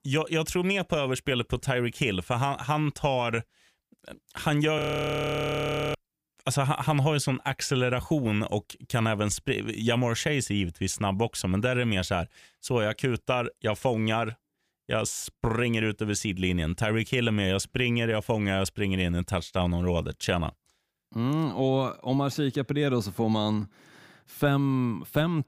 jag tror mer på överspelet på Tyreek Hill. för han, han tar, han gör alltså, han, han har ju sån acceleration och kan även springa Jamar Chase är givetvis snabb också, men där är det mer så här, så jag kutar, jag fångar, jag springer ut över sidlinjen. Tyreek Hill är med. Jag springer, jag fångar, jag springer in i Touchdown-området. Mm, och Om man kikar på det då så får man 5,